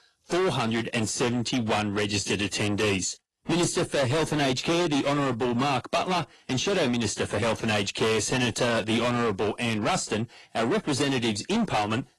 registered attendees. Minister for Health and Aged Care, the Honourable Mark Butler, and Shadow Minister for Health and Aged Care, Senator the Honourable Anne Ruston, our representatives in Parliament,